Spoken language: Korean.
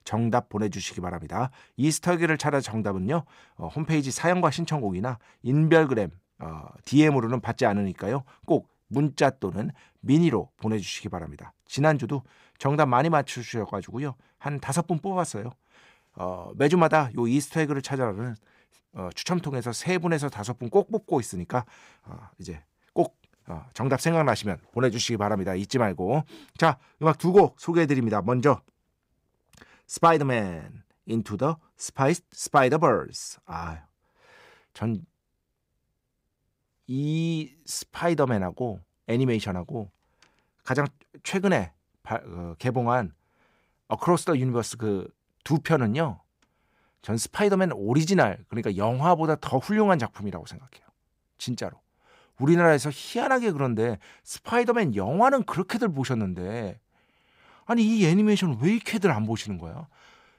정답 보내주시기 바랍니다. 이스터에게를 찾아 정답은요. 어, 홈페이지 사연과 신청곡이나 인별그램, 어, DM으로는 받지 않으니까요. 꼭 문자 또는 미니로 보내주시기 바랍니다. 지난주도 정답 많이 맞주셔가지고요한 다섯 분 뽑았어요. 어, 매주마다 이 이스터에게를 찾아라는 어, 추첨통에서 세 분에서 다섯 분꼭 뽑고 있으니까 어, 이제 어, 정답 생각나시면 보내주시기 바랍니다. 잊지 말고. 자, 음악 두곡 소개해 드립니다. 먼저, 스파이더맨, 인투 더 스파이더 베르아전이 스파이더맨하고 애니메이션하고 가장 최근에 개봉한 across the universe 그두 편은요, 전 스파이더맨 오리지널 그러니까 영화보다 더 훌륭한 작품이라고 생각해요. 진짜로. 우리나라에서 희한하게 그런데 스파이더맨 영화는 그렇게들 보셨는데 아니 이 애니메이션 왜 이렇게들 안 보시는 거야?